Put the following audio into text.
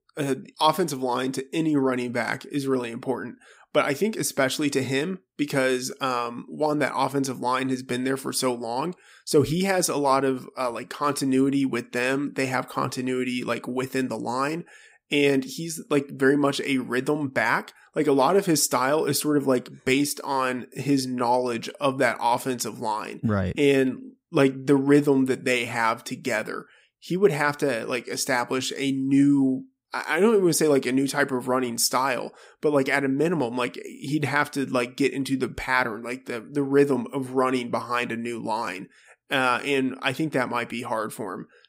Uh, offensive line to any running back is really important, but I think especially to him because, um, one that offensive line has been there for so long. So he has a lot of, uh, like continuity with them. They have continuity like within the line and he's like very much a rhythm back. Like a lot of his style is sort of like based on his knowledge of that offensive line, right? And like the rhythm that they have together. He would have to like establish a new, I don't even want to say like a new type of running style, but like at a minimum, like he'd have to like get into the pattern, like the the rhythm of running behind a new line. Uh, and I think that might be hard for him.